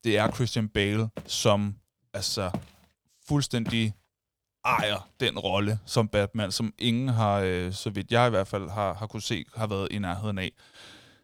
det er Christian Bale, som altså fuldstændig ejer den rolle som Batman, som ingen har, øh, så vidt jeg i hvert fald har, har kunne se, har været i nærheden af